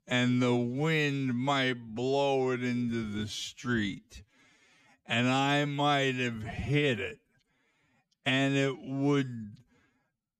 and the wind might blow it into the street, and i might have hit it. and it would,